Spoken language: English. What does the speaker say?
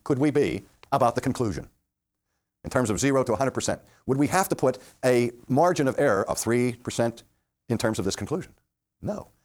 could we be about the conclusion? In terms of zero to 100 percent, would we have to put a margin of error of three percent in terms of this conclusion? No.